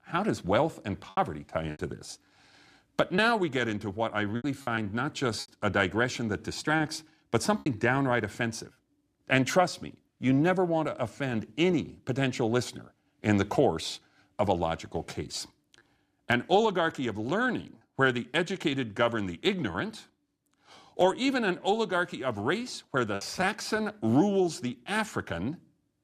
how does wealth and poverty tie into this? But now we get into what I really find not just a digression that distracts, but something downright offensive. And trust me, you never want to offend any potential listener in the course of a logical case. An oligarchy of learning where the educated govern the ignorant, or even an oligarchy of race where the Saxon rules the African,